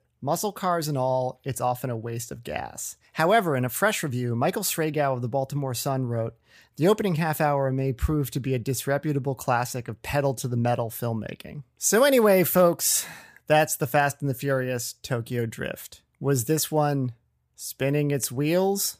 Muscle cars and all, it's often a waste of gas. However, in a fresh review, Michael Stragau of the Baltimore Sun wrote, The opening half hour may prove to be a disreputable classic of pedal to the metal filmmaking. So anyway, folks, that's the Fast and the Furious Tokyo Drift. Was this one spinning its wheels?